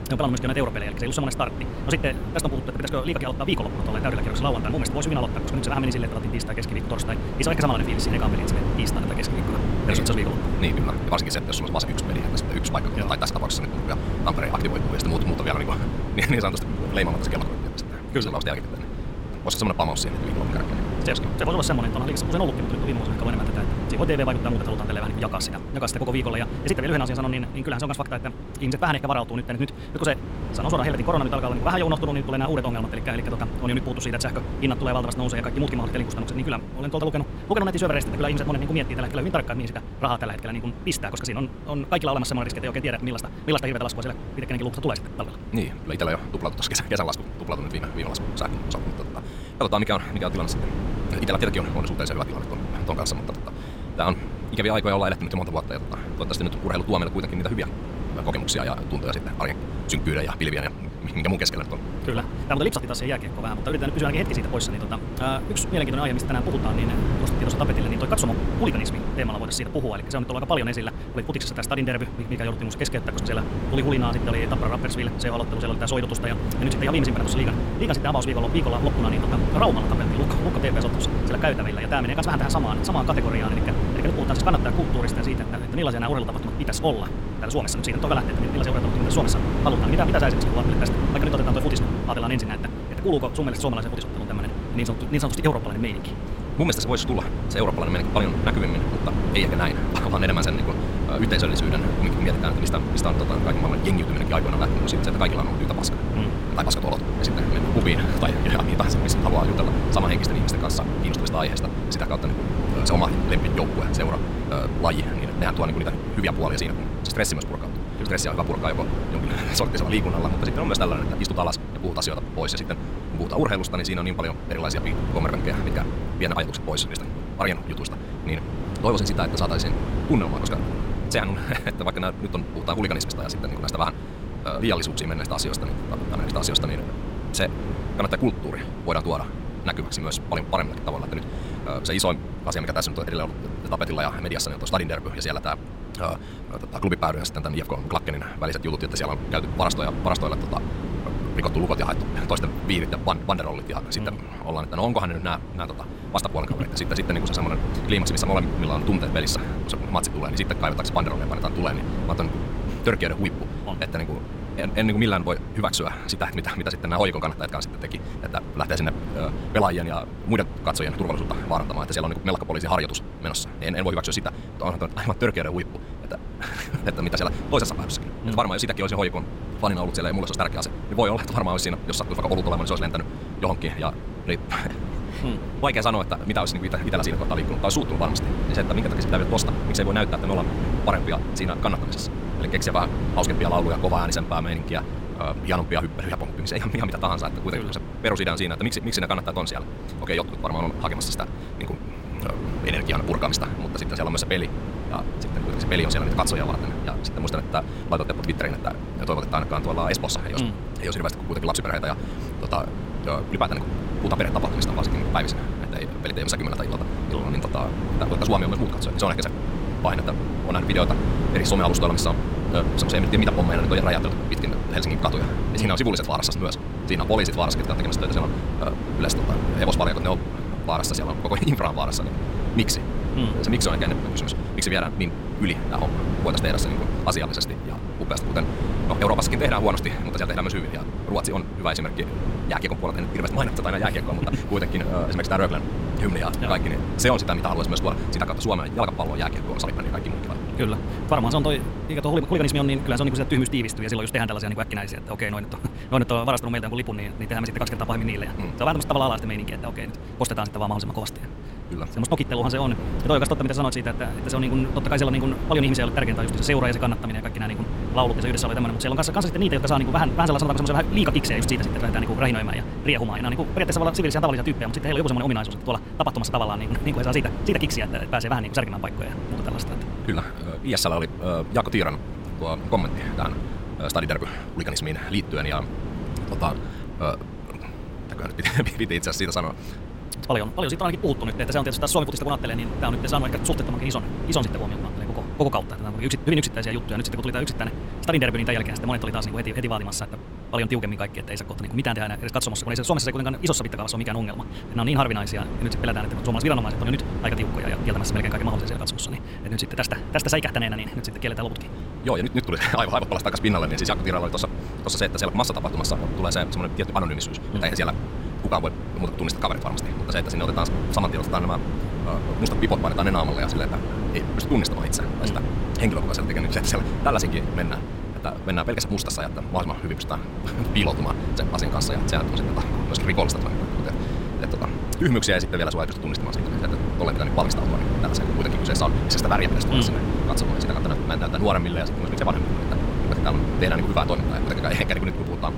he on pelannut myöskin jo näitä europelejä, eli se ei ollut semmoinen startti. No sitten tästä on puhuttu, että pitäisikö liikakin aloittaa viikonloppuna tolleen täydellä kierroksessa lauantaina. No mun voisi hyvin aloittaa, koska nyt se vähän meni silleen, että pelattiin tiistai, keskiviikko, torstai. Ei se ole ehkä samanlainen fiilis siihen ekaan peliin, että se menee tiistaina tai keskiviikkona versus, niin. että se olisi viikonloppu. Niin kyllä. Ja varsinkin se, että jos sulla on se vain se yksi peli, että sitten yksi paikkakunta Joo. tai tässä tapauksessa nyt Turku ja Tampere aktivoituu ja sitten muut muuta vielä niin kuin, niin, niin sanotusti leimaamatta se kellokortti, että sitten Kyllä. se jälkikäteen. Niin, tota, olisi semmoinen pamaus siihen heti viikonlopun kärkeen, niin se, olisi kiva. Se voisi olla semmoinen, että onhan liikassa usein ollutkin, mutta nyt on viime vuosina ehkä ollut enemmän tätä, että Siinä voi TV vaikuttaa ja muut, että halutaan tälleen vähän niin kuin jakaa, sitä, jakaa, sitä, koko viikolle. Ja, ja, sitten vielä yhden asian sanon, niin, niin, kyllähän se on myös fakta, että ihmiset vähän ehkä varautuu nyt. Että nyt, nyt, nyt kun se Sanon suoraan, helvetin korona nyt alkaa olla niin kuin vähän jo unohtunut, niin nyt tulee nämä uudet ongelmat, eli tota, on jo nyt puhuttu siitä, että sähköhinnat tulee valtavasti nousee ja kaikki muutkin mahdolliset elinkustannukset, niin kyllä olen tuolta lukenut, lukenut netin syövereistä, että kyllä ihmiset monet niin kuin miettii tällä hetkellä hyvin tarkkaan, että mihin sitä rahaa tällä hetkellä niin kuin pistää, koska siinä on, on kaikilla olemassa sellainen riski, että ei oikein tiedä, että millaista, millaista hirveätä laskua siellä miten kenenkin luukusta tulee sitten talvella. Niin, kyllä itsellä jo tuplautui tuossa kesän lasku, tuplautui nyt viime, viime lasku sähkön osalta, mutta tota, katsotaan mikä on, mikä on, tilanne sitten. Itellä tietenkin on, on, suhteellisen hyvä tilanne tuon, kanssa, mutta tota, tämä on ikäviä aikoja, olla eletty nyt jo monta vuotta ja tota, toivottavasti nyt urheilu tuo meille kuitenkin niitä hyviä kokemuksia ja tuntoja sitten arjen synkkyyden ja pilvien ja minkä muun keskellä nyt on. Kyllä. Tämä muuten lipsahti taas siihen jääkiekkoon vähän, mutta yritetään nyt pysyä ainakin hetki siitä poissa. Niin tota, yksi mielenkiintoinen aihe, mistä tänään puhutaan, niin nostettiin tuossa tapetille, niin toi katsomo huliganismi teemalla voitaisiin siitä puhua. Eli se on nyt ollut aika paljon esillä. Oli futiksessa tämä Stadin derby, mikä jouduttiin muussa keskeyttää, koska siellä oli hulinaa, sitten oli Tappara Rappersville, se on aloittelu, siellä oli tämä soidutusta. Ja, ja nyt sitten ihan viimeisimpänä tuossa liigan, liikan sitten avausviikolla viikolla loppuna, niin tota, Raumalla tapeltiin Lukko, Lukko TPS-ottelussa siellä käytävillä. Ja tämä menee myös vähän tähän samaan, samaan kategoriaan. Eli, eli nyt puhutaan siis kannattajakulttuurista ja siitä, että, että, millaisia nämä urheilutapahtumat pitäisi olla täällä Suomessa. Nyt siitä nyt on hyvä lähteä, että millaisia urheilutapahtumia tässä Suomessa halutaan. Niin mitä, mitä sä esimerkiksi Lihu ajattelet tästä, vaikka nyt otetaan tuo futis nyt Ajatellaan ensinnä, että, että kuuluuko sun mielestä suomalaiseen futisotteluun tämmöinen niin, niin sanotusti eurooppalainen meininki? Mun mielestä se voisi tulla, se eurooppalainen meininki, paljon näkyvimmin, mutta ei ehkä näin. Vaan enemmän sen niin kuin yhteisöllisyyden, kumminkin kun mietitään, että mistä, mistä on tota kaiken maailman jengiytyminenkin aikoinaan lähtenyt. No se, että kaikilla on ollut yhtä paskaa mm. tai paskat olot ja sitten mennään pubiin tai äh, mihin tahansa, missä nyt haluaa jutella samanhenkisten ihmisten kanssa kiinnostavista aiheesta ja sitä kautta niin kuin, se oma lempijoukkue, seura, äh, laji, niin nehän tuo niin kuin, niitä hyviä puolia siinä, kun se stressi myös purkautuu. Kyllä. Stressiä on hyvä purkaa joko jonkin sorttisella liikunnalla, mutta sitten on myös tällainen, että istut alas ja puhut asioita pois ja sitten kun puhutaan urheilusta, niin siinä on niin paljon erilaisia pikkukommervenkkejä, mitkä vie ne ajatukset pois niistä arjen jutuista, niin toivoisin sitä, että saataisiin tunnelmaa, koska sehän on, että vaikka nyt on, puhutaan hulikanismista ja sitten niin kuin näistä vähän liiallisuuksiin menneistä asioista, niin tota, asioista, niin se kannattaa kulttuuri voidaan tuoda näkyväksi myös paljon paremmillakin tavoilla, että nyt se isoin asia, mikä tässä nyt on edelleen ollut tapetilla ja mediassa, niin on tuo Stadinderby ja siellä tämä tota, klubipäädyin ja sitten tämän IFK Klakkenin väliset jutut, ja että siellä on käyty varastoja, varastoille tota, rikottu lukot ja haettu toisten viirit ja ban- banderollit ja sitten mm-hmm. ollaan, että no onkohan ne nyt nämä, nämä tota, vastapuolen kaverit ja sitten, sitten niin kuin se semmoinen kliimaksi, missä molemmilla on tunteet pelissä, kun se matsi tulee, niin sitten kaivetaan se panderolle ja painetaan, tuleen tulee. Niin on tuo, niin kuin huippu, on. että niin kuin, en, en niin kuin millään voi hyväksyä sitä, että mitä, mitä sitten nämä hoikon kannattajatkaan sitten teki, että lähtee sinne ö, pelaajien ja muiden katsojien turvallisuutta vaarantamaan, että siellä on niin mellakkapoliisin harjoitus menossa. En, en, voi hyväksyä sitä, mutta onhan tuo aivan törkeäden huippu, että, että, mitä siellä toisessa päädyssäkin. Mm. varmaan jos sitäkin olisin hoikoon fanina ollut siellä ja mulle se olisi tärkeä asia, niin voi olla, että varmaan olisi siinä, jos sattuisi vaikka olut olemaan, niin se olisi lentänyt johonkin. Ja, niin, mm. Vaikea sanoa, että mitä olisi niin itse, itellä siinä kohtaa liikkunut, tai olisi suuttunut varmasti. Niin se, että minkä takia se pitää viedä tuosta, miksei voi näyttää, että me ollaan niinku parempia siinä kannattamisessa. Eli keksiä vähän hauskempia lauluja, kovaa äänisempää meininkiä, äh, hienompia hyppelyjä, pomppimisia, ihan, ihan mitä tahansa. Että kuitenkin Kyllä. Kun se perusidea on siinä, että miksi, miksi ne kannattajat on siellä. Okei, jotkut varmaan on hakemassa sitä niin kuin, äh, energian purkaamista, mutta sitten siellä on myös se peli ja sitten kuitenkin se peli on siellä niitä katsojia varten. Ja sitten muistan, että laitoit Twitteriin, että toivot, että ainakaan tuolla Espoossa ei ole mm. hirveästi kuin kuitenkin lapsiperheitä. Ja, tota, ja ylipäätään niin kuin puhutaan perhetapahtumista varsinkin niin päivisin, että ei, pelit ei ole missään kymmeneltä illalta, illalla, niin, tota, että otettaisiin huomioon myös muut katsojat. Niin se on ehkä se pahin, että on nähnyt videoita eri somealustoilla, missä on semmoisia, en tiedä mitä pommeja ne nyt on pitkin Helsingin katuja, niin mm. siinä on sivulliset vaarassa myös. Siinä on poliisit vaarassa, ketkä on tekemässä töitä, siellä on yleensä tota, hevosvaliakot, ne on vaarassa, siellä on koko infraan vaarassa, niin miksi? Mm. Se miksi on ehkä enemmän kysymys, miksi viedään niin yli tämä homma, kun voitaisiin tehdä se niin kuin asiallisesti ja upeasti, kuten No, Euroopassakin tehdään huonosti, mutta siellä tehdään myös hyvin ja Ruotsi on hyvä esimerkki. Jääkiekon puolelta ei nyt hirveästi mainitsa aina jääkiekkoa, mutta kuitenkin esimerkiksi tämä Röglän hymni ja Joo. kaikki, niin se on sitä, mitä haluaisi myös tuoda sitä kautta Suomeen jalkapalloon, jääkiekkoon, salipänniin ja kaikki muihinkin lajeihin. Kyllä. Et varmaan se on toi mikä tuo huliganismi on, niin kyllähän se on niin kuin sitä tyhmyys tiivistyy ja silloin just tehdään tällaisia niin kuin äkkinäisiä, että okei, noin nyt, on, noin nyt, on varastanut meiltä jonkun lipun, niin, niin tehdään me sitten kaksi kertaa pahemmin niille. Ja. Mm. Se on vähän tämmöistä tavalla ala että okei, nyt kostetaan sitten vaan mahdollisimman kovasti. Ja Kyllä. Semmoista nokitteluhan se on. Ja toi on totta, mitä sä sanoit siitä, että, että se on niin kuin, totta kai siellä on niin kuin, paljon ihmisiä, joille tärkeintä on se seura ja se kannattaminen ja kaikki nämä niin kuin, laulut ja se yhdessä oli tämmöinen, mutta siellä on kanssa, kanssa sitten niitä, jotka saa niin kuin vähän, vähän sellainen, sanotaanko semmoisia vähän liikakiksejä just siitä sitten, että lähdetään niin kuin rähinöimään ja riehumaan. Ja nämä on niin kuin, periaatteessa voi olla siviilisiä tavallisia tyyppejä, mutta sitten heillä on joku semmoinen ominaisuus, että tuolla tapahtumassa tavallaan niin kuin, niin kuin he saa siitä, siitä kiksiä, että, että pääsee vähän niin kuin särkemään paikkoja ja muuta tällaista. Että. Kyllä. Äh, oli Jaakko Tiiran tuo kommentti tähän äh, huliganismiin liittyen. Ja, tuota, ö, mitäköhän nyt piti, piti, itse asiassa siitä sanoa? Mut paljon, paljon siitä on ainakin puhuttu nyt, että se on tietysti taas suomi kun ajattelee, niin tämä on nyt saanut ehkä suhteettomankin ison, ison sitten huomioon kun ajattelee koko, koko kautta, että tämä on kuitenkin yksi, hyvin yksittäisiä juttuja. Nyt sitten kun tuli tämä yksittäinen Stadin derby, niin tämän jälkeen monet oli taas niin heti, heti vaatimassa, että paljon tiukemmin kaikki, että ei saa kohta niin kuin mitään tehdä enää edes katsomossa, kun ei se, Suomessa se ei kuitenkaan isossa mittakaavassa ole mikään ongelma. Et nämä on niin harvinaisia ja nyt sitten pelätään, että koska suomalaiset viranomaiset on jo nyt aika tiukkoja ja kieltämässä melkein kaiken mahdollisen siellä katsomossa, niin nyt sitten tästä, tästä, säikähtäneenä, niin nyt sitten kielletään loputkin. Joo, ja nyt, nyt tuli se aivot, aivot takaisin pinnalle, niin siis Jakku oli tuossa tuossa se, että siellä kun massatapahtumassa on, tulee se, semmoinen tietty anonyymisyys, mm. että eihän siellä kukaan voi muuta kuin tunnistaa kaverit varmasti, mutta se, että sinne otetaan tien otetaan nämä ä, mustat pipot, painetaan ne ja silleen, että ei pysty tunnistamaan itse tai sitä mm. henkilöä, kuka siellä tekee, niin se, että siellä tällaisinkin mennään, että mennään pelkässä mustassa ja että mahdollisimman hyvin pystytään piiloutumaan sen asian kanssa ja sehän on sitten että, niin kuin myöskin rikollista toimintaa, että kun teet, teet tota, tyhmyyksiä ja sitten vielä sinua ei pysty tunnistamaan siitä, niin se, että, että tolleen pitää niin kuin valmistautua niin kuin tällaiseen, kun kuitenkin kyseessä on, missä sitä väriä pitäisi tuoda mm. sinne katsomoon ja sitä kautta nä, nä, näyttää nuoremmille ja sitten myös miksei vanhemmillekin, että, niin kuin, että täällä on, tehdään niin kuin hyvää toimintaa ja kuitenkaan enkä, niin kuin nyt kun puhutaan